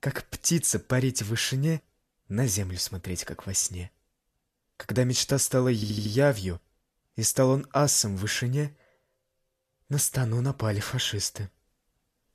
как птица парить в вышине, на землю смотреть, как во сне когда мечта стала явью, и стал он асом в вышине, на стану напали фашисты.